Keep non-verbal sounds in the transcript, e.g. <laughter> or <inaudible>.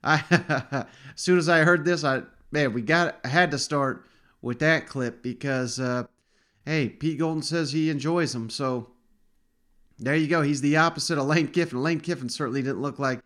I, <laughs> as soon as I heard this, I man, we got I had to start with that clip because uh, hey, Pete Golden says he enjoys them. so there you go he's the opposite of lane kiffin lane kiffin certainly didn't look like